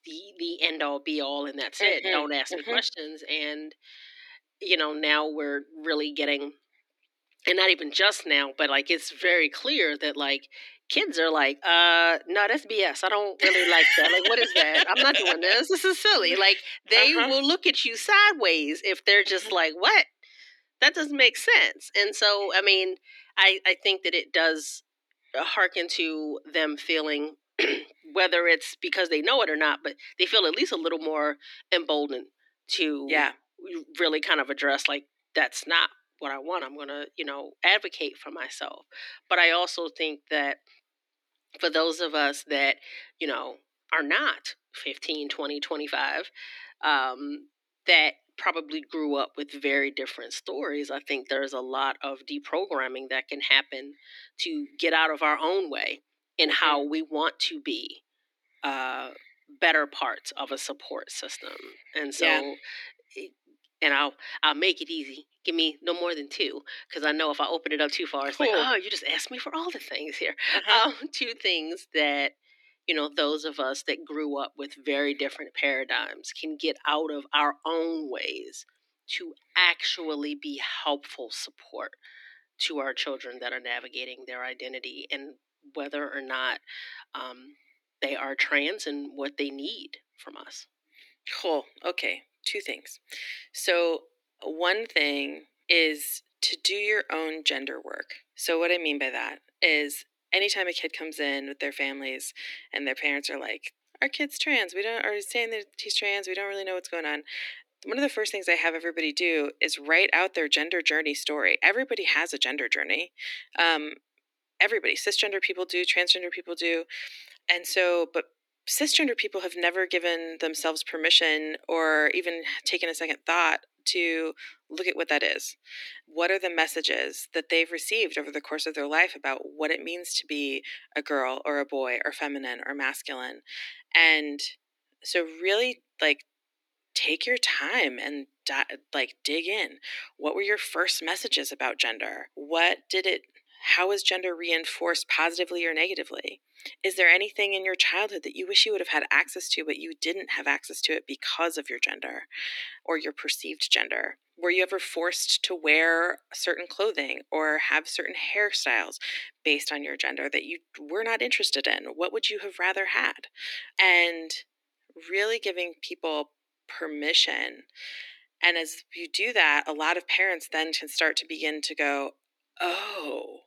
the, the end all be all, and that's mm-hmm. it. Don't ask mm-hmm. me questions. And, you know, now we're really getting, and not even just now, but like it's very clear that, like, kids are like uh no that's bs i don't really like that like what is that i'm not doing this this is silly like they uh-huh. will look at you sideways if they're just mm-hmm. like what that doesn't make sense and so i mean i i think that it does hearken to them feeling whether it's because they know it or not but they feel at least a little more emboldened to yeah. really kind of address like that's not what i want i'm gonna you know advocate for myself but i also think that for those of us that, you know, are not 15, 20, 25, um, that probably grew up with very different stories. I think there's a lot of deprogramming that can happen to get out of our own way in mm-hmm. how we want to be uh, better parts of a support system. And so... Yeah. It, and I'll, I'll make it easy. Give me no more than two, because I know if I open it up too far, it's cool. like, oh, you just asked me for all the things here. Uh-huh. Oh, two things that, you know, those of us that grew up with very different paradigms can get out of our own ways to actually be helpful support to our children that are navigating their identity and whether or not um, they are trans and what they need from us. Cool. Okay. Two things. So, one thing is to do your own gender work. So, what I mean by that is, anytime a kid comes in with their families and their parents are like, "Our kid's trans," we don't are saying that he's trans. We don't really know what's going on. One of the first things I have everybody do is write out their gender journey story. Everybody has a gender journey. Um, everybody, cisgender people do, transgender people do, and so, but cisgender people have never given themselves permission or even taken a second thought to look at what that is what are the messages that they've received over the course of their life about what it means to be a girl or a boy or feminine or masculine and so really like take your time and di- like dig in what were your first messages about gender what did it how was gender reinforced positively or negatively is there anything in your childhood that you wish you would have had access to, but you didn't have access to it because of your gender or your perceived gender? Were you ever forced to wear certain clothing or have certain hairstyles based on your gender that you were not interested in? What would you have rather had? And really giving people permission. And as you do that, a lot of parents then can start to begin to go, oh,